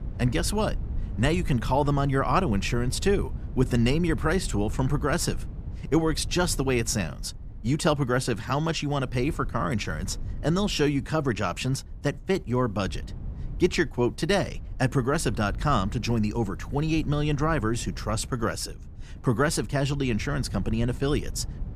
And guess what? Now you can call them on your auto insurance too with the Name Your Price tool from Progressive. It works just the way it sounds. You tell Progressive how much you want to pay for car insurance, and they'll show you coverage options that fit your budget. Get your quote today at progressive.com to join the over 28 million drivers who trust Progressive. Progressive Casualty Insurance Company and affiliates.